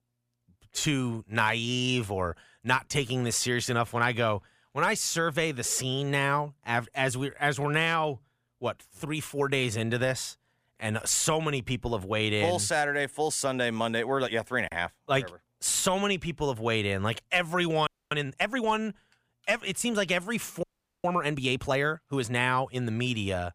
too naive or not taking this seriously enough when I go, when I survey the scene now, as we're, as we're now, what, three, four days into this, and so many people have weighed in. Full Saturday, full Sunday, Monday. We're like, yeah, three and a half. Whatever. Like, so many people have weighed in. Like, everyone in, everyone, ev- it seems like every former NBA player who is now in the media